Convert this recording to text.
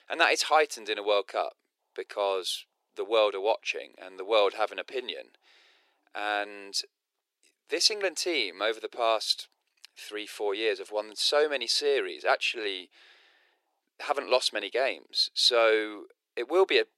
And that is heightened in a World Cup because the world are watching and the world have an opinion. And this England team, over the past three, four years, have won so many series, actually haven't lost many games. So... It will be a